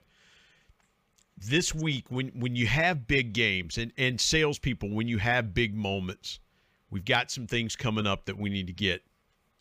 this week, when when you have big games and and salespeople, when you have big moments, we've got some things coming up that we need to get.